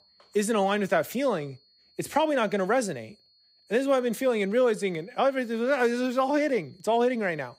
isn't aligned with that feeling. It's probably not gonna resonate, and this is what I've been feeling and realizing and everything this is all hitting it's all hitting right now,